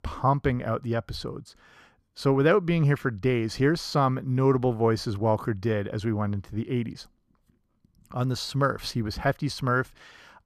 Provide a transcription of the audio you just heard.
pumping out the episodes. So without being here for days, here's some notable voices Walker did as we went into the 80s. On the Smurfs, he was Hefty Smurf